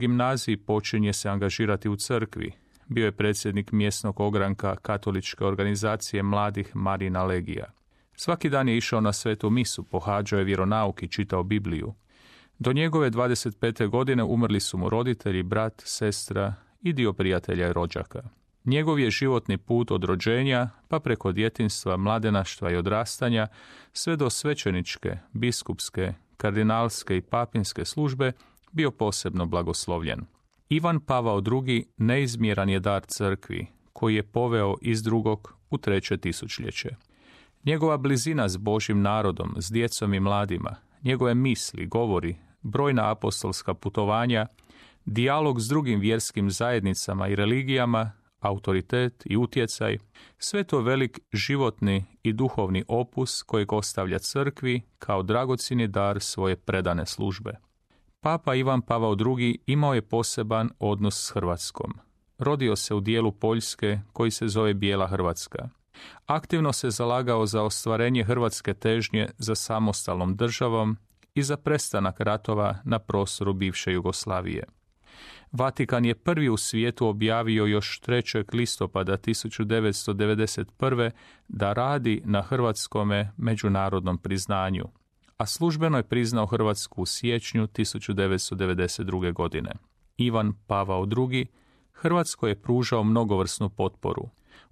počinje se angažirati u crkvi. Bio je predsjednik mjesnog ogranka Katoličke organizacije Mladih Marina Legija. Svaki dan je išao na svetu misu, pohađao je vjeronauk i čitao Bibliju. Do njegove 25. godine umrli su mu roditelji, brat, sestra i dio prijatelja i rođaka. Njegov je životni put od rođenja, pa preko djetinstva, mladenaštva i odrastanja, sve do svećeničke, biskupske, kardinalske i papinske službe, bio posebno blagoslovljen. Ivan Pavao II. neizmjeran je dar crkvi, koji je poveo iz drugog u treće tisućljeće. Njegova blizina s Božim narodom, s djecom i mladima, njegove misli, govori, brojna apostolska putovanja, dijalog s drugim vjerskim zajednicama i religijama – autoritet i utjecaj, sve to velik životni i duhovni opus kojeg ostavlja crkvi kao dragocini dar svoje predane službe. Papa Ivan Pavao II. imao je poseban odnos s Hrvatskom. Rodio se u dijelu Poljske koji se zove Bijela Hrvatska. Aktivno se zalagao za ostvarenje Hrvatske težnje za samostalnom državom i za prestanak ratova na prostoru bivše Jugoslavije. Vatikan je prvi u svijetu objavio još 3. listopada 1991. da radi na hrvatskome međunarodnom priznanju, a službeno je priznao Hrvatsku u siječnju 1992. godine. Ivan Pavao II. Hrvatsko je pružao mnogovrsnu potporu.